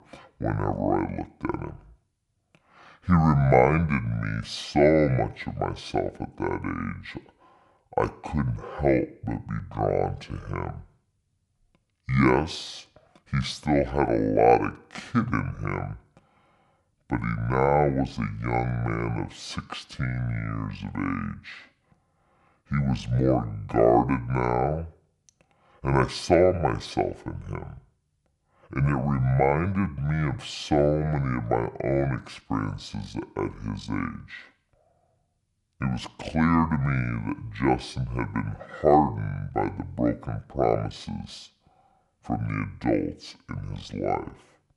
whenever I looked at him. He reminded me so much of myself at that age, I couldn't help but be drawn to him. Yes, he still had a lot of kid in him, but he now was a young man of 16 years of age. He was more guarded now. And I saw myself in him, and it reminded me of so many of my own experiences at his age. It was clear to me that Justin had been hardened by the broken promises from the adults in his life.